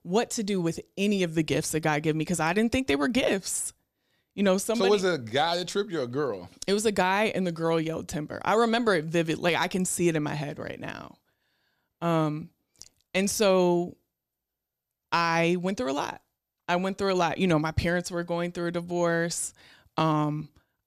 what to do with any of the gifts that God gave me because I didn't think they were gifts. You know, somebody. So it was a guy that tripped. you or a girl. It was a guy, and the girl yelled, "Timber!" I remember it vividly. Like I can see it in my head right now. Um, and so I went through a lot. I went through a lot. You know, my parents were going through a divorce. Um.